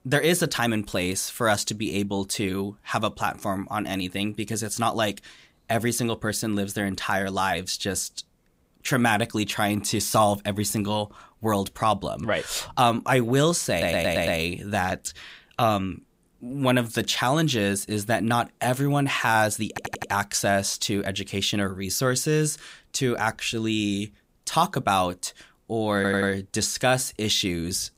there is a time and place for us to be able to have a platform on anything because it's not like. Every single person lives their entire lives just traumatically trying to solve every single world problem. Right. Um, I will say that um, one of the challenges is that not everyone has the access to education or resources to actually talk about or discuss issues